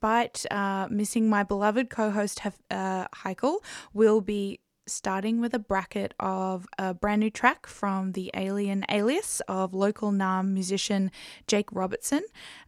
uh, missing my beloved co host Haikal, uh, we'll be Starting with a bracket of a brand new track from the alien alias of local NAM musician Jake Robertson.